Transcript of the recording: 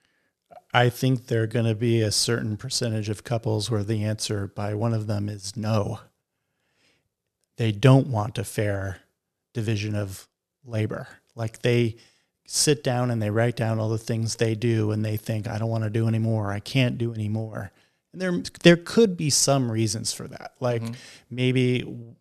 I think there are going to be a certain percentage of couples where the answer by one of them is no. They don't want a fair division of labor. Like they sit down and they write down all the things they do and they think, I don't want to do anymore. I can't do anymore. And there, there could be some reasons for that. Like mm-hmm. maybe